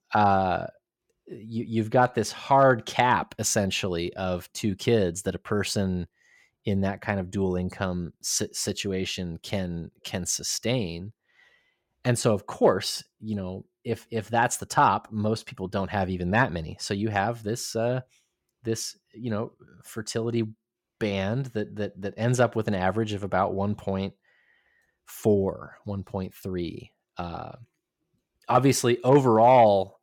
you, you've got this hard cap essentially of two kids that a person in that kind of dual income situation can can sustain. And so of course, you know, if if that's the top, most people don't have even that many. So you have this uh this, you know, fertility band that that that ends up with an average of about 1.4, 1.3. Uh obviously overall,